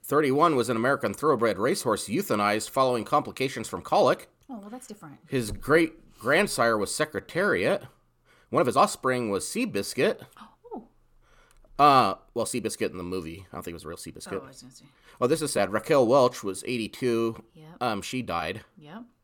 thirty one was an american thoroughbred racehorse euthanized following complications from colic oh well that's different. his great grandsire was secretariat one of his offspring was sea biscuit. Oh. Uh, well seabiscuit in the movie I don't think it was a real seabiscuit oh, well this is sad raquel Welch was 82. Yep. um she died yep